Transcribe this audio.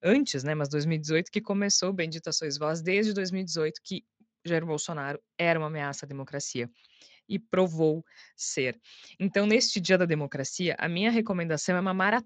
antes, né? Mas 2018 que começou, bendita sois vós, desde 2018, que Jair Bolsonaro era uma ameaça à democracia. E provou ser. Então, neste Dia da Democracia, a minha recomendação é uma